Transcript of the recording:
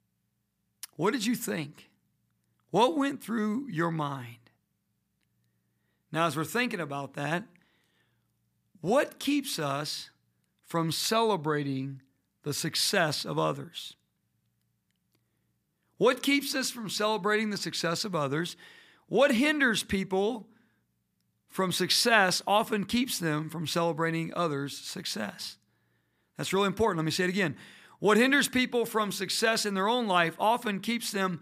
What did you think? What went through your mind? Now, as we're thinking about that, what keeps us from celebrating the success of others? What keeps us from celebrating the success of others? What hinders people from success often keeps them from celebrating others' success. That's really important. Let me say it again. What hinders people from success in their own life often keeps them